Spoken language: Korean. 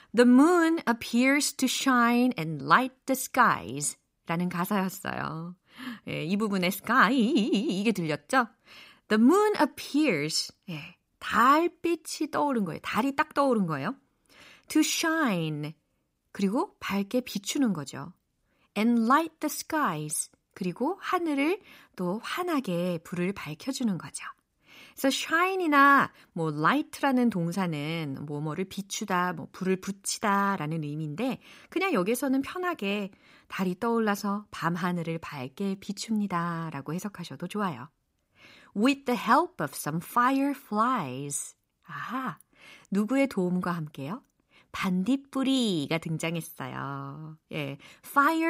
The moon appears to shine and light the skies. 라는 가사였어요. 예, 이 부분에 sky 이게 들렸죠? The moon appears. 예, 달빛이 떠오른 거예요. 달이 딱 떠오른 거예요. To shine. 그리고 밝게 비추는 거죠. And light the skies. 그리고 하늘을 또 환하게 불을 밝혀주는 거죠. 그래 so shine이나 뭐 light라는 동사는 뭐 뭐를 비추다, 뭐 불을 붙이다라는 의미인데 그냥 여기서는 편하게 달이 떠올라서 밤 하늘을 밝게 비춥니다라고 해석하셔도 좋아요. With the help of some fireflies, 아하 누구의 도움과 함께요? 반딧불이가 등장했어요. 예,